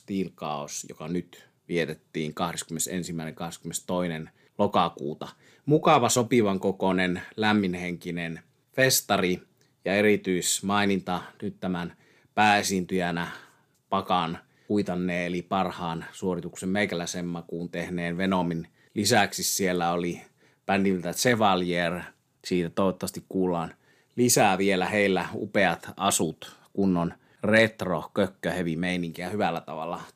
Chaos, joka nyt vietettiin 21.22. lokakuuta. Mukava, sopivan kokoinen, lämminhenkinen festari ja erityismaininta nyt tämän pääsiintyjänä pakan kuitanne eli parhaan suorituksen meikäläisen makuun tehneen Venomin lisäksi siellä oli bändiltä Chevalier, siitä toivottavasti kuullaan lisää vielä heillä upeat asut kunnon Retro kökköhevi meininkiä hyvällä tavalla